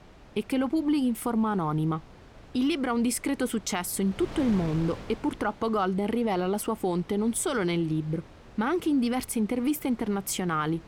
e che lo pubblichi in forma anonima. Il libro ha un discreto successo in tutto il mondo e purtroppo Golden rivela la sua fonte non solo nel libro, ma anche in diverse interviste internazionali.